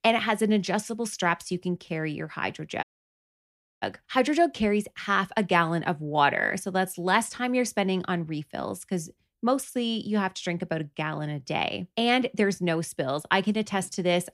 And it has an adjustable strap so you can carry your hydro jug. Hydro jug carries half a gallon of water, so that's less time you're spending on refills because. Mostly, you have to drink about a gallon a day. And there's no spills. I can attest to this.